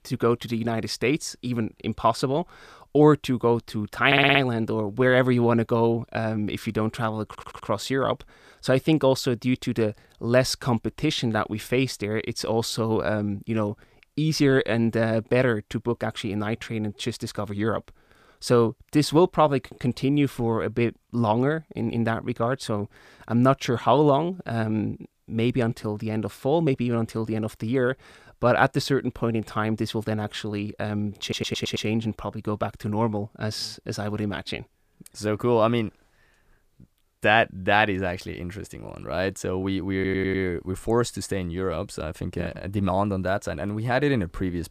to go to the United States, even impossible, or to go to Thailand or wherever you want to go, um, if you don't travel across Europe. So I think also due to the less competition that we face there, it's also um, you know easier and uh, better to book actually a night train and just discover Europe so this will probably continue for a bit longer in, in that regard so i'm not sure how long um, maybe until the end of fall maybe even until the end of the year but at a certain point in time this will then actually um, change and probably go back to normal as as i would imagine so cool i mean that that is actually an interesting one right so we we're, we're forced to stay in europe so i think yeah. a, a demand on that side and we had it in a previous